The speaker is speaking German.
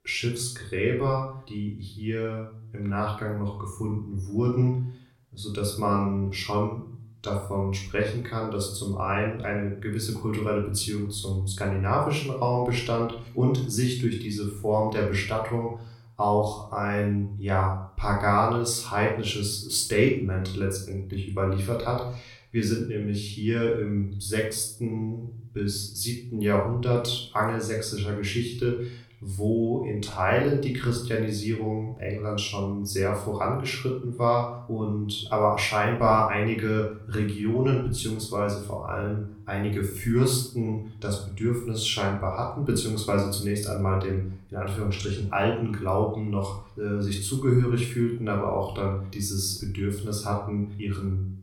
Schiffsgräber, die hier im Nachgang noch gefunden wurden, so dass man schon davon sprechen kann, dass zum einen eine gewisse kulturelle Beziehung zum skandinavischen Raum bestand und sich durch diese Form der Bestattung auch ein ja paganes heidnisches Statement letztendlich überliefert hat. Wir sind nämlich hier im sechsten bis siebten Jahrhundert angelsächsischer Geschichte wo in Teilen die Christianisierung Englands schon sehr vorangeschritten war und aber scheinbar einige Regionen beziehungsweise vor allem einige Fürsten das Bedürfnis scheinbar hatten beziehungsweise zunächst einmal dem in Anführungsstrichen alten Glauben noch äh, sich zugehörig fühlten aber auch dann dieses Bedürfnis hatten ihren